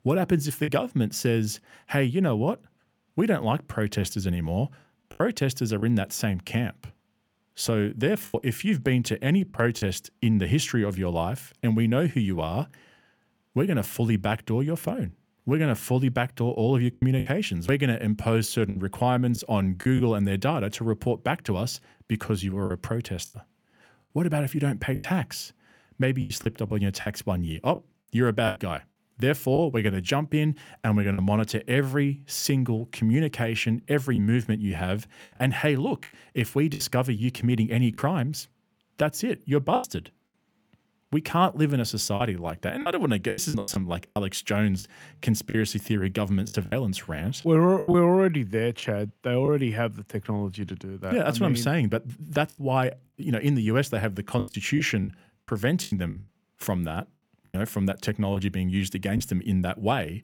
What happens if the government says, hey, you know what? We don't like protesters anymore. Protesters are in that same camp. So, therefore, if you've been to any protest in the history of your life and we know who you are, we're going to fully backdoor your phone. We're going to fully backdoor all of your communications. We're going to impose certain requirements on Google and their data to report back to us because you were a protester. What about if you don't pay tax? Maybe you slipped up on your tax one year. Oh, you're a bad guy. Therefore, we're going to jump in and we're going to monitor every single communication, every movement you have. And hey, look, if we discover you committing any crimes, that's it, you're busted. We can't live in a society like that, and I don't want to get. This is not some like Alex Jones conspiracy theory government surveillance rant. We're we're already there, Chad. They already have the technology to do that. Yeah, that's what I'm saying. But that's why you know in the US they have the Constitution preventing them from that. You know from that technology being used against them in that way.